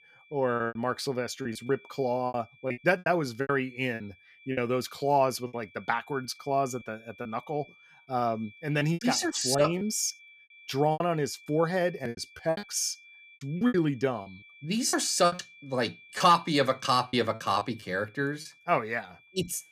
or Mark Silvestri's Rip Claw. Like that—that that was very in. You know those claws with like the backwards claws at the at the knuckle. Um, and then he's These got flames so- drawn on his forehead and his pecs. It's really dumb. These are such like copy of a copy of a copy characters. Oh yeah, it's